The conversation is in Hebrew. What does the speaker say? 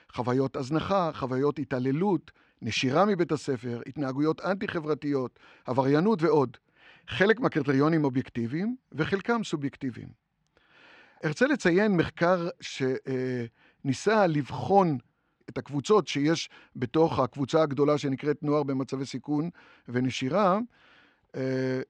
חוויות הזנחה, חוויות התעללות, נשירה מבית הספר, התנהגויות אנטי-חברתיות, עבריינות ועוד. חלק מהקריטריונים אובייקטיביים וחלקם סובייקטיביים. ארצה לציין מחקר שניסה לבחון את הקבוצות שיש בתוך הקבוצה הגדולה שנקראת נוער במצבי סיכון ונשירה.